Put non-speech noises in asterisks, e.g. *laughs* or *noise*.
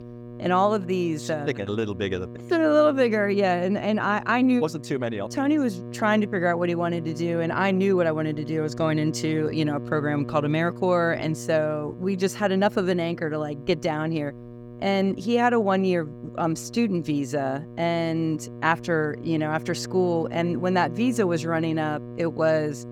and all of these, uh, thinking a little bigger than *laughs* a little bigger, yeah. And and I, I knew... It wasn't too many. Else. Tony was trying to figure out what he wanted to do, and I knew what I wanted to do. I was going into you know a program called AmeriCorps, and so we just had enough of an anchor to like get down here. And he had a one-year um, student visa, and after you know after school, and when that visa was running up, it was